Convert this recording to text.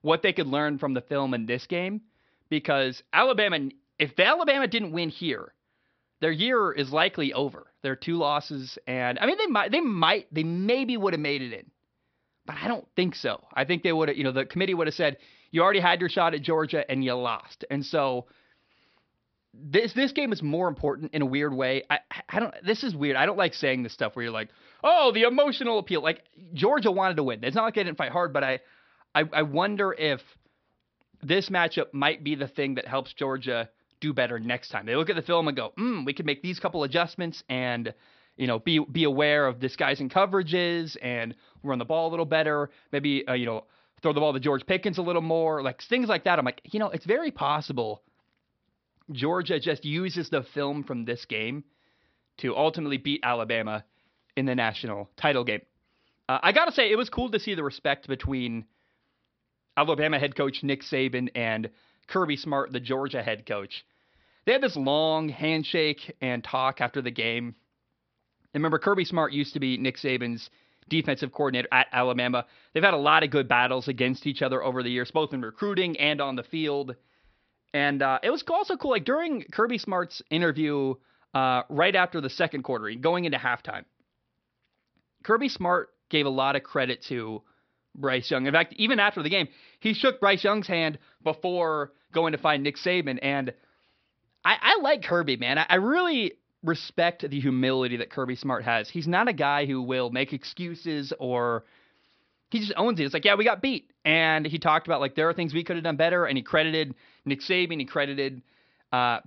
What they could learn from the film in this game, because Alabama—if Alabama didn't win here, their year is likely over. They're two losses, and I mean they might, they might, they maybe would have made it in, but I don't think so. I think they would have. You know, the committee would have said you already had your shot at Georgia and you lost, and so this this game is more important in a weird way. I—I I don't. This is weird. I don't like saying this stuff where you're like, oh, the emotional appeal. Like Georgia wanted to win. It's not like I didn't fight hard, but I. I, I wonder if this matchup might be the thing that helps Georgia do better next time. They look at the film and go, hmm, we can make these couple adjustments and, you know, be, be aware of disguising coverages and run the ball a little better. Maybe, uh, you know, throw the ball to George Pickens a little more. Like things like that. I'm like, you know, it's very possible Georgia just uses the film from this game to ultimately beat Alabama in the national title game. Uh, I got to say, it was cool to see the respect between alabama head coach nick saban and kirby smart the georgia head coach they had this long handshake and talk after the game and remember kirby smart used to be nick saban's defensive coordinator at alabama they've had a lot of good battles against each other over the years both in recruiting and on the field and uh, it was also cool like during kirby smart's interview uh, right after the second quarter going into halftime kirby smart gave a lot of credit to Bryce Young. In fact, even after the game, he shook Bryce Young's hand before going to find Nick Saban. And I, I like Kirby, man. I, I really respect the humility that Kirby Smart has. He's not a guy who will make excuses, or he just owns it. It's like, yeah, we got beat. And he talked about like there are things we could have done better. And he credited Nick Saban. He credited uh,